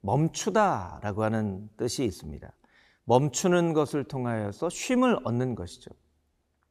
멈추다라고 하는 뜻이 있습니다. 멈추는 것을 통하여서 쉼을 얻는 것이죠.